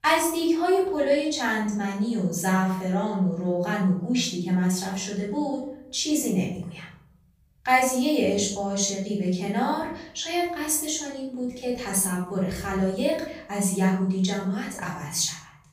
از دیگهای پلوی چندمنی و زعفران و روغن و گوشتی که مصرف شده بود چیزی نمیگویم. قضیه عشق و عاشقی به کنار شاید قصدشان این بود که تصور خلایق از یهودی جماعت عوض شود.